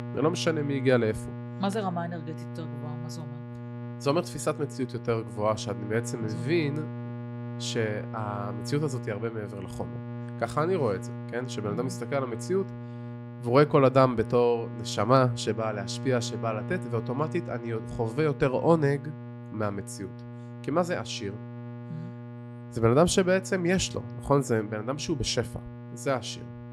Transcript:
זה לא משנה מי הגיע לאיפה. מה זה רמה אנרגטית יותר גבוהה? מה זה אומר? זה אומר תפיסת מציאות יותר גבוהה, שאני בעצם זאת. מבין שהמציאות הזאת היא הרבה מעבר לחומר. ככה אני רואה את זה, כן? שבן mm-hmm. אדם מסתכל על המציאות, והוא רואה כל אדם בתור נשמה, שבאה להשפיע, שבאה לתת, ואוטומטית אני חווה יותר עונג מהמציאות. כי מה זה עשיר? Mm-hmm. זה בן אדם שבעצם יש לו, נכון? זה בן אדם שהוא בשפע, זה עשיר.